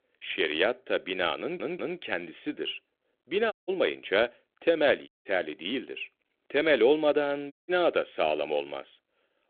Şeriat da binanın kendisidir. Bina olmayınca temel yeterli değildir. Temel olmadan bina da sağlam olmaz.